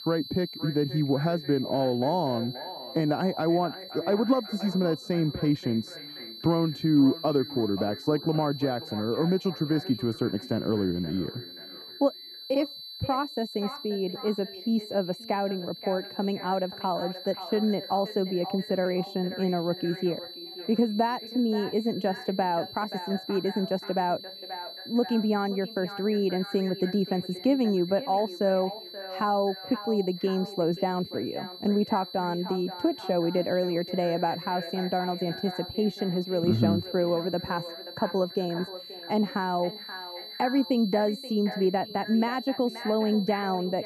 right pick that he has been all along. And I, I want, I would love to see some of that same patience thrown to other quarterbacks like Lamar Jackson or, or Mitchell Trubisky to a certain extent earlier in the year. Well, if processing speed is a piece of a scouting report coming out of college, that shouldn't it also be a consideration in a rookie's year? Because that to me isn't just about processing speed. Isn't just about looking beyond your first read and seeing what the defense is giving you but also how quickly the game slows down for you. And we talked on the Twitch show we did earlier today about how Sam Darnold's anticipation has really mm-hmm. shown through over the past couple of games and how everything does seem to be that that magical slowing down that